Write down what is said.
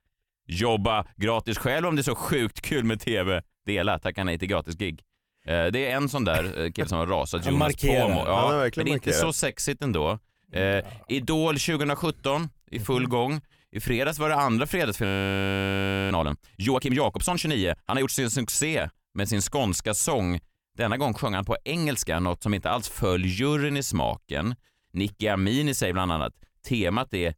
Jobba gratis själv om det är så sjukt kul med tv. Dela, tacka nej till gratis gig. Det är en sån där kille som har rasat. Jonas Pomo. Ja, ja, det men det är inte markerat. så sexigt ändå. Eh, Idol 2017 i full gång. I fredags var det andra fredagsfinalen. Joakim Jakobsson, 29, Han har gjort sin succé med sin skånska sång. Denna gång sjöng han på engelska, Något som inte alls föll juryn i smaken. Nicky Amini säger bland annat, temat är